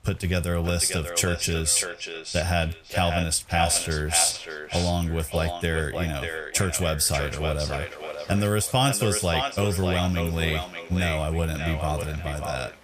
put together a list of churches that had Calvinist pastors along with like their you know church website or whatever? And the response was like overwhelmingly. No, I wouldn't be bothered by that,